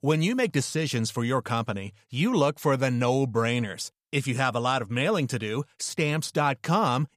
When you make decisions for your company, you look for the no brainers. If you have a lot of mailing to do, stamps.com